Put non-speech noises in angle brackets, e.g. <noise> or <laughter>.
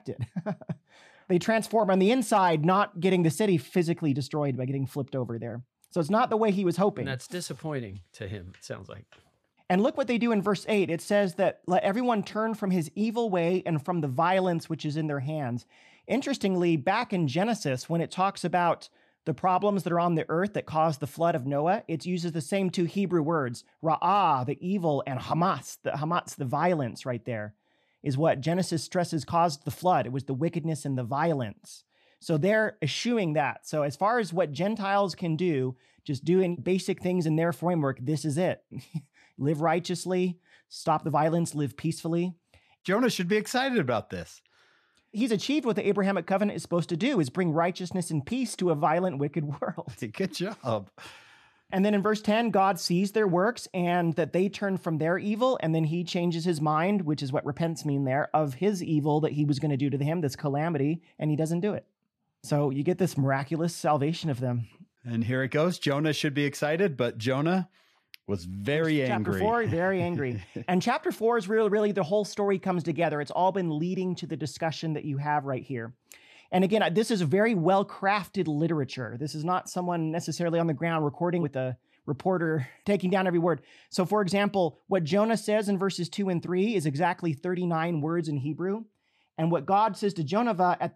<laughs> they transform on the inside, not getting the city physically destroyed by getting flipped over there. So it's not the way he was hoping. And that's disappointing to him, it sounds like. And look what they do in verse eight. It says that let everyone turn from his evil way and from the violence which is in their hands. Interestingly, back in Genesis, when it talks about the problems that are on the earth that caused the flood of Noah, it uses the same two Hebrew words, Ra'ah, the evil, and Hamas, the Hamas, the violence, right there is what Genesis stresses caused the flood. It was the wickedness and the violence. So they're eschewing that. So as far as what Gentiles can do, just doing basic things in their framework, this is it. <laughs> live righteously, stop the violence, live peacefully. Jonah should be excited about this. He's achieved what the Abrahamic covenant is supposed to do is bring righteousness and peace to a violent, wicked world. Hey, good job. And then in verse 10, God sees their works and that they turn from their evil. And then he changes his mind, which is what repents mean there, of his evil that he was going to do to him, this calamity. And he doesn't do it. So you get this miraculous salvation of them. And here it goes. Jonah should be excited, but Jonah was very angry chapter four very angry <laughs> and chapter four is really, really the whole story comes together it's all been leading to the discussion that you have right here and again this is very well crafted literature this is not someone necessarily on the ground recording with a reporter taking down every word so for example what jonah says in verses two and three is exactly 39 words in hebrew and what God says to Jonah at